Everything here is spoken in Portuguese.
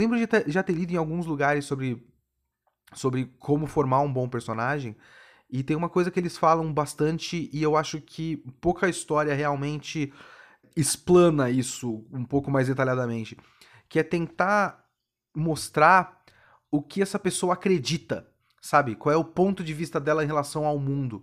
de ter, já ter lido em alguns lugares sobre, sobre como formar um bom personagem. E tem uma coisa que eles falam bastante e eu acho que pouca história realmente explana isso um pouco mais detalhadamente, que é tentar mostrar o que essa pessoa acredita, sabe? Qual é o ponto de vista dela em relação ao mundo?